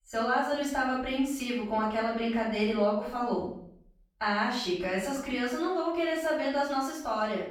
Seu Lázaro estava apreensivo com aquela brincadeira e logo falou. Ah, Chica, essas crianças não vão querer saber das nossas histórias.